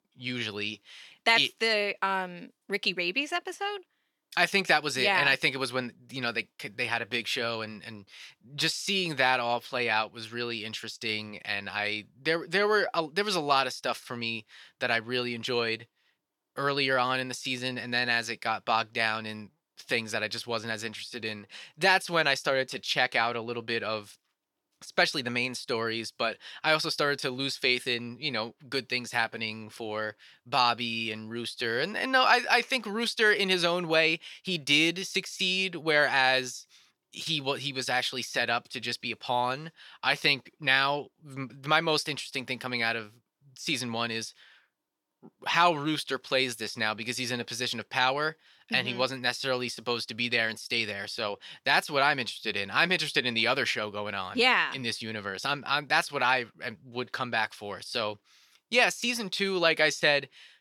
usually that's it, the um, Ricky Rabie's episode i think that was it yeah. and i think it was when you know they they had a big show and and just seeing that all play out was really interesting and i there there were a, there was a lot of stuff for me that i really enjoyed Earlier on in the season, and then as it got bogged down in things that I just wasn't as interested in, that's when I started to check out a little bit of, especially the main stories, but I also started to lose faith in, you know, good things happening for Bobby and Rooster. And, and no, I, I think Rooster, in his own way, he did succeed, whereas he he was actually set up to just be a pawn. I think now, my most interesting thing coming out of season one is. How Rooster plays this now because he's in a position of power and mm-hmm. he wasn't necessarily supposed to be there and stay there. So that's what I'm interested in. I'm interested in the other show going on. Yeah. in this universe, I'm, I'm, that's what I would come back for. So, yeah, season two, like I said,